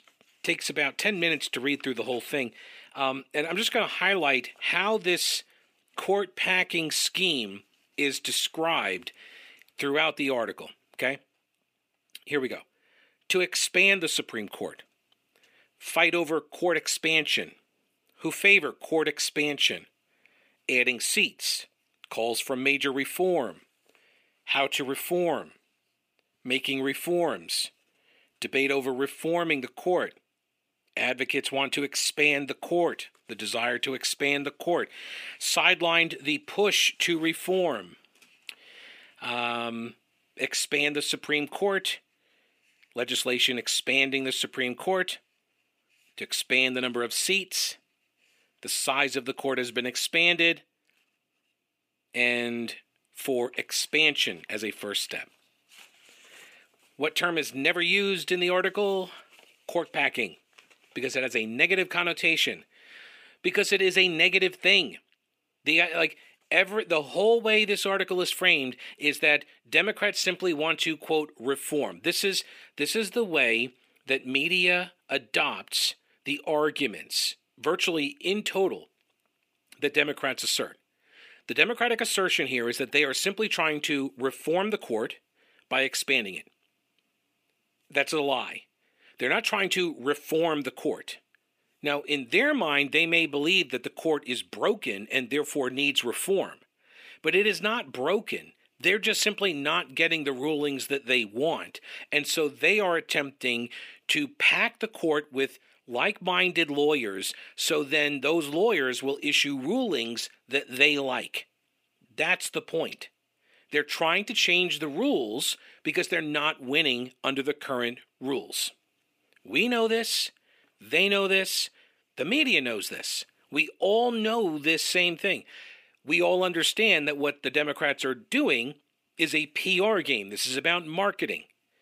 takes about 10 minutes to read through the whole thing um, and i'm just going to highlight how this court packing scheme is described throughout the article okay here we go to expand the supreme court fight over court expansion who favor court expansion adding seats calls for major reform how to reform making reforms debate over reforming the court Advocates want to expand the court, the desire to expand the court. Sidelined the push to reform, um, expand the Supreme Court, legislation expanding the Supreme Court to expand the number of seats. The size of the court has been expanded, and for expansion as a first step. What term is never used in the article? Court packing. Because it has a negative connotation. Because it is a negative thing. The like every, the whole way this article is framed is that Democrats simply want to quote reform. This is this is the way that media adopts the arguments virtually in total that Democrats assert. The Democratic assertion here is that they are simply trying to reform the court by expanding it. That's a lie. They're not trying to reform the court. Now, in their mind, they may believe that the court is broken and therefore needs reform. But it is not broken. They're just simply not getting the rulings that they want. And so they are attempting to pack the court with like minded lawyers so then those lawyers will issue rulings that they like. That's the point. They're trying to change the rules because they're not winning under the current rules. We know this. They know this. The media knows this. We all know this same thing. We all understand that what the Democrats are doing is a PR game. This is about marketing.